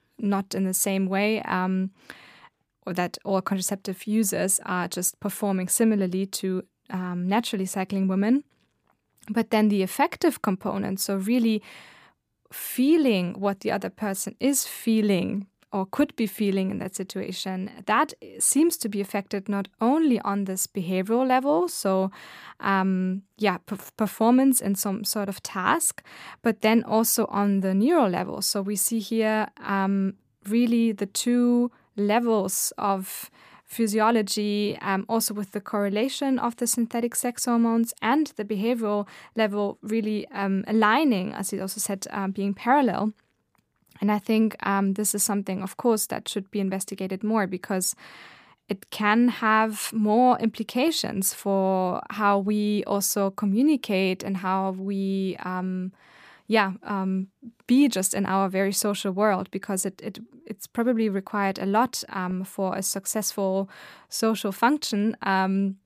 not in the same way, um, or that all contraceptive users are just performing similarly to um, naturally cycling women, but then the affective component, so really feeling what the other person is feeling. Or could be feeling in that situation. That seems to be affected not only on this behavioral level, so um, yeah, p- performance in some sort of task, but then also on the neural level. So we see here um, really the two levels of physiology, um, also with the correlation of the synthetic sex hormones and the behavioral level, really um, aligning, as you also said, um, being parallel. And I think um, this is something, of course, that should be investigated more because it can have more implications for how we also communicate and how we. Um, yeah um be just in our very social world because it it it's probably required a lot um for a successful social function um